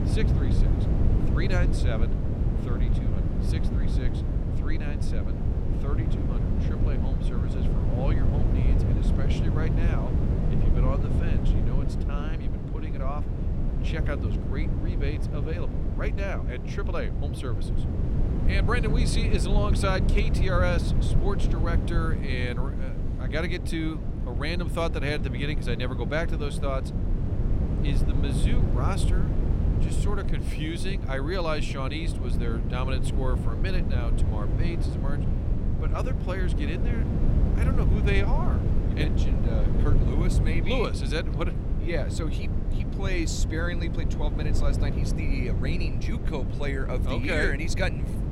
636-397-3200 636-397-3200 aaa home services for all your home needs and especially right now if you've been on the fence you know it's time you've been putting it off check out those great rebates available right now at aaa home services and Brandon weese is alongside ktrs sports director and uh, i got to get to a random thought that i had at the beginning because i never go back to those thoughts is the Mizzou roster just sort of confusing? I realize Sean East was their dominant scorer for a minute. Now Tamar Bates has emerged. But other players get in there. I don't know who they are. You and mentioned uh, Kurt Lewis, maybe. Lewis, is that what? Yeah, so he, he plays sparingly, played 12 minutes last night. He's the reigning Juco player of the okay. year, and he's gotten